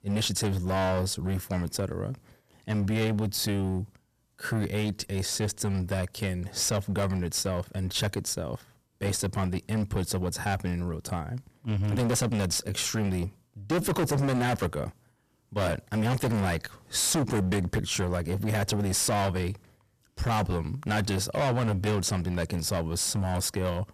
initiatives laws reform etc and be able to create a system that can self govern itself and check itself based upon the inputs of what's happening in real time mm-hmm. i think that's something that's extremely difficult to implement in africa but i mean i'm thinking like super big picture like if we had to really solve a problem not just oh i want to build something that can solve a small scale